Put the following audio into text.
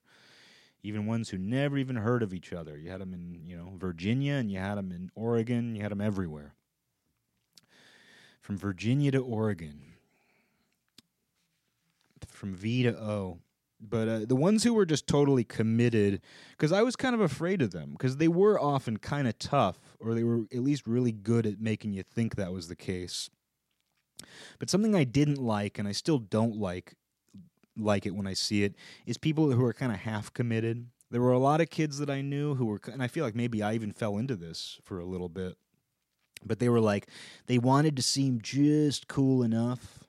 even ones who never even heard of each other you had them in you know virginia and you had them in oregon and you had them everywhere from virginia to oregon from v to o but uh, the ones who were just totally committed cuz i was kind of afraid of them cuz they were often kind of tough or they were at least really good at making you think that was the case but something i didn't like and i still don't like like it when I see it is people who are kind of half committed. There were a lot of kids that I knew who were, and I feel like maybe I even fell into this for a little bit, but they were like, they wanted to seem just cool enough.